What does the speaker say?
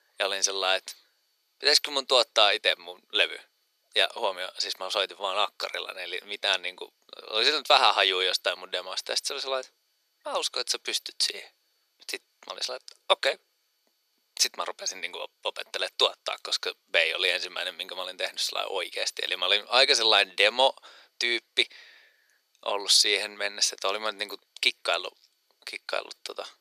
ja olin sellainen, että pitäisikö mun tuottaa itse mun levy. Ja huomio, siis mä soitin vaan akkarilla, eli mitään niinku, oli se nyt vähän hajuu jostain mun demosta, ja sitten se oli sellainen, että mä uskon, että sä pystyt siihen. Sitten mä olin sellainen, että okei. Okay. Sitten mä rupesin niinku opettelemaan tuottaa, koska B oli ensimmäinen, minkä mä olin tehnyt sellainen oikeasti. Eli mä olin aika sellainen demotyyppi ollut siihen mennessä, että olin mä niinku kikkaillut, kikkaillut tota